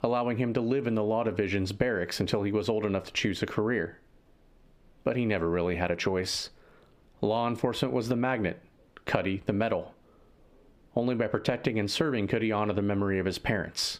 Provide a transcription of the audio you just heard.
allowing him to live in the law division's barracks until he was old enough to choose a career. But he never really had a choice. Law enforcement was the magnet, Cuddy the metal. Only by protecting and serving could he honor the memory of his parents.